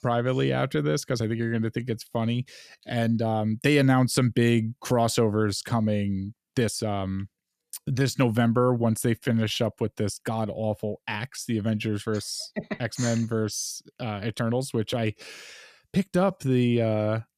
privately after this because i think you're going to think it's funny and um, they announced some big crossovers coming this um this november once they finish up with this god-awful axe the avengers versus x-men versus uh, eternals which i picked up the uh